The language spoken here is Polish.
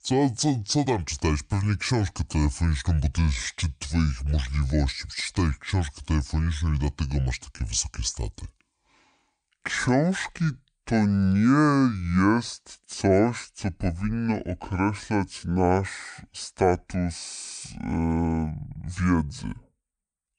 Co, co, co tam czytałeś? Pewnie książkę telefoniczną, bo to jest szczyt twoich możliwości. Czytaj książkę telefoniczną i dlatego masz takie wysokie staty. Książki to nie jest coś, co powinno określać nasz status yy, wiedzy